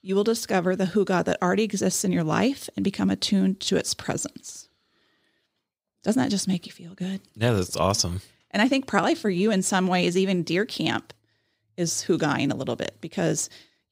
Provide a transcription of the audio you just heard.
you will discover the huga that already exists in your life and become attuned to its presence. Doesn't that just make you feel good? Yeah, that's awesome. And I think probably for you, in some ways, even deer camp is hugaing a little bit because